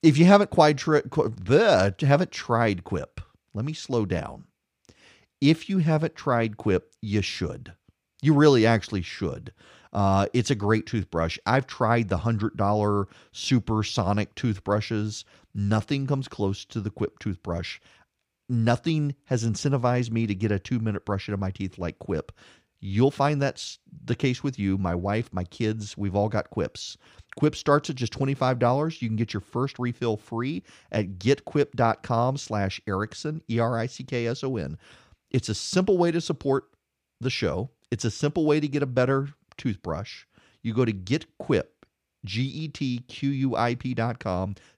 If you haven't quite tri- qu- bleh, haven't tried Quip, let me slow down. If you haven't tried Quip, you should. You really, actually should. Uh, it's a great toothbrush. I've tried the hundred-dollar supersonic toothbrushes. Nothing comes close to the Quip toothbrush. Nothing has incentivized me to get a two-minute brush into my teeth like Quip. You'll find that's the case with you, my wife, my kids. We've all got Quips. Quip starts at just twenty-five dollars. You can get your first refill free at getquip.com/slash erickson e r i c k s o n. It's a simple way to support the show. It's a simple way to get a better toothbrush. You go to getquip, g e t q u i p dot com